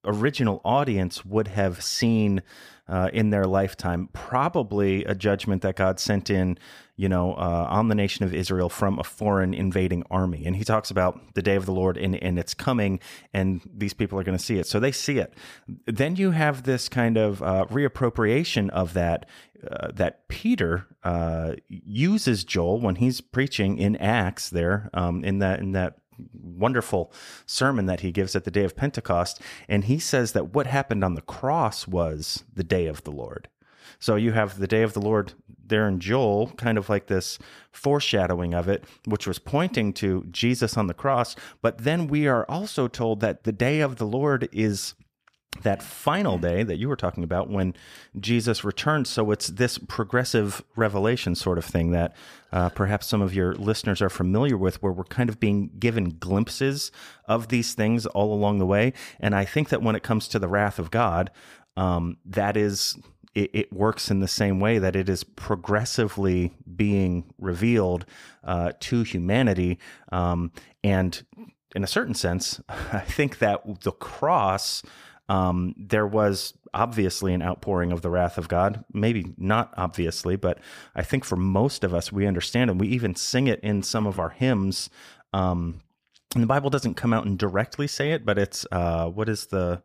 original audience would have seen uh, in their lifetime probably a judgment that god sent in you know uh, on the nation of israel from a foreign invading army and he talks about the day of the lord and, and its coming and these people are going to see it so they see it then you have this kind of uh, reappropriation of that uh, that Peter uh, uses Joel when he 's preaching in acts there um, in that in that wonderful sermon that he gives at the day of Pentecost, and he says that what happened on the cross was the day of the Lord, so you have the day of the Lord there in Joel, kind of like this foreshadowing of it, which was pointing to Jesus on the cross, but then we are also told that the day of the Lord is that final day that you were talking about when Jesus returns. So it's this progressive revelation sort of thing that uh, perhaps some of your listeners are familiar with, where we're kind of being given glimpses of these things all along the way. And I think that when it comes to the wrath of God, um, that is, it, it works in the same way that it is progressively being revealed uh, to humanity. Um, and in a certain sense, I think that the cross. Um, there was obviously an outpouring of the wrath of God, maybe not obviously, but I think for most of us we understand and We even sing it in some of our hymns um, and the bible doesn 't come out and directly say it, but it 's uh, what is the